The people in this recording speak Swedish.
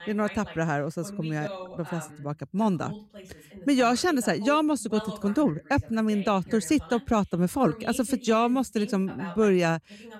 det är några tappra här och så kommer jag, de flesta tillbaka på måndag. Men Jag kände så här: jag måste gå till ett kontor, öppna min dator Sitta och prata med folk. Alltså, för Jag måste liksom börja